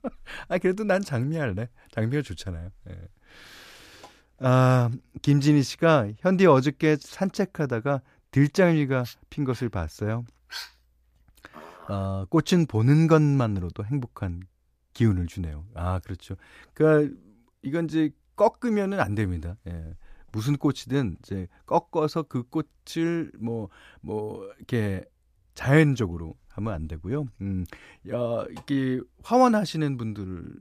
아 그래도 난 장미 할래. 장미가 좋잖아요. 네. 아, 김진희 씨가 현디 어저께 산책하다가 길장이가핀 것을 봤어요. 아, 꽃은 보는 것만으로도 행복한 기운을 주네요. 아 그렇죠. 그 그러니까 이건 이제 꺾으면은 안 됩니다. 예, 무슨 꽃이든 이제 꺾어서 그 꽃을 뭐, 뭐 이렇게 자연적으로 하면 안 되고요. 음, 야, 이게 화원하시는 분들